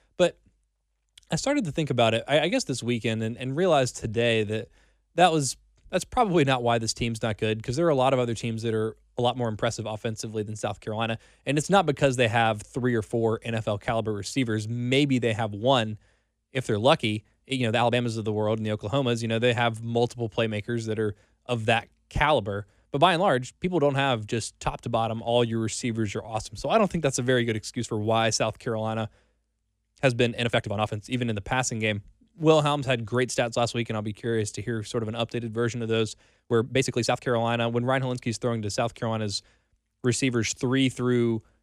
but i started to think about it i, I guess this weekend and, and realized today that that was that's probably not why this team's not good because there are a lot of other teams that are a lot more impressive offensively than south carolina and it's not because they have three or four nfl caliber receivers maybe they have one if they're lucky it, you know the alabamas of the world and the oklahomas you know they have multiple playmakers that are of that caliber but by and large, people don't have just top to bottom, all your receivers are awesome. So I don't think that's a very good excuse for why South Carolina has been ineffective on offense, even in the passing game. Will Helms had great stats last week, and I'll be curious to hear sort of an updated version of those where basically South Carolina, when Ryan Helensky's throwing to South Carolina's receivers three through,